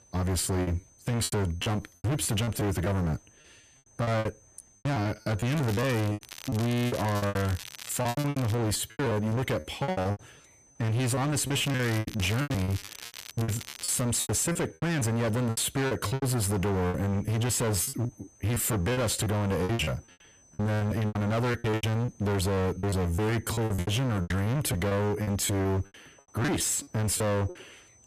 obviously things to jump hoops to jump through with the government but yeah at the end of the day we are following the holy spirit you look at paul and he's on this missionary journey with some specific plans, and yet then the spirit closes the door, and he just says he forbid us to go into Asia. And then you know, on another occasion, there's a there's a very clear vision or dream to go into Greece. And so,